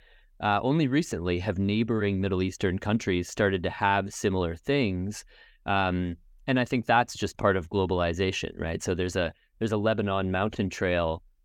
Uh, only recently have neighboring middle eastern countries started to have similar things um, and i think that's just part of globalization right so there's a there's a lebanon mountain trail